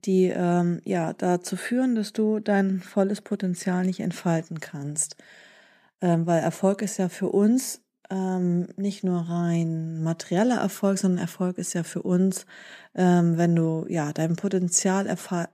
die, ähm, ja, dazu führen, dass du dein volles Potenzial nicht entfalten kannst. Ähm, weil Erfolg ist ja für uns, ähm, nicht nur rein materieller Erfolg, sondern Erfolg ist ja für uns, ähm, wenn du, ja, dein Potenzial erf-